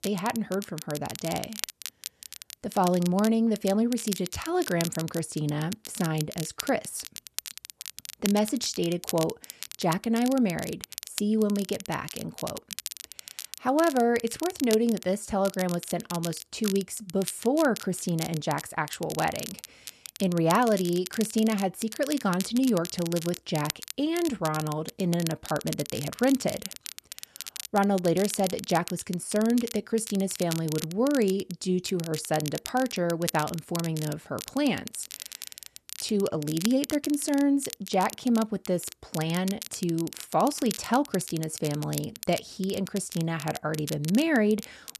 they hadn't heard from her that day. The following morning, the family received a telegram from Christina signed as Chris. The message stated, quote, Jack and I were married. See you when we get back, end quote. However, it's worth noting that this telegram was sent almost two weeks before Christina and Jack's actual wedding. In reality, Christina had secretly gone to New York to live with Jack and Ronald in an apartment that they had rented. Ronald later said that Jack was concerned that Christina's family would worry due to her sudden departure without informing them of her plans. To alleviate their concerns, Jack came up with this plan to falsely tell Christina's family that he and Christina had already been married,